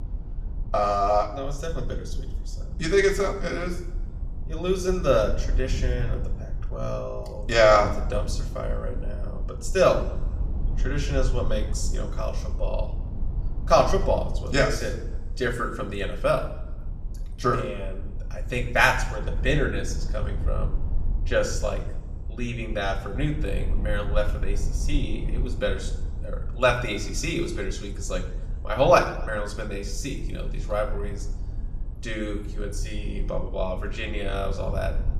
Uh no, it's definitely bittersweet for some. You think it's a, it is? You're losing the tradition of the Pac-12. Yeah, it's a dumpster fire right now. But still, tradition is what makes you know college football. College football—it's what yes. makes it different from the NFL. True, and I think that's where the bitterness is coming from. Just like leaving that for a new thing, when Maryland left for the ACC, it was better. Or left the ACC, it was bittersweet because, like, my whole life, Maryland's been the ACC. You know these rivalries, Duke, UNC, blah blah blah, Virginia, it was all that.